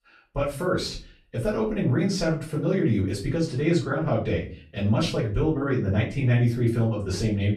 but first if that opening ring re- sounded familiar to you it's because today is groundhog day and much like bill murray in the 1993 film of the same name